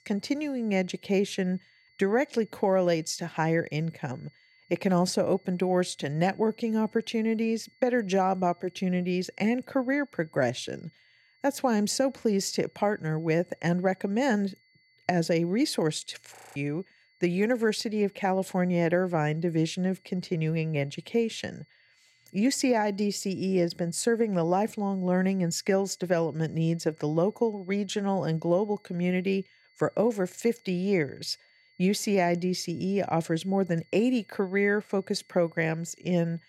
continuing education directly correlates to higher income. It can also open doors to networking opportunities, better job opportunities, and career progression. That's why I'm so pleased to partner with and recommend as a resource t- for you. The University of California at Irvine Division of Continuing Education. UCIDCE has been serving the lifelong learning and skills development needs of the local, regional, and global community for over 50 years. UCIDCE offers more than 80 career focused programs in